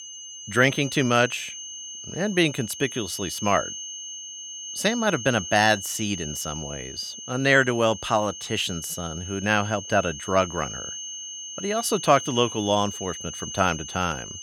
drinking too much and being conspicuously smart. Sam might have been a bad seed in some ways, a ne'er do well politician's son who now helped out a drug runner. But he also talked to local law enforcement from time to time.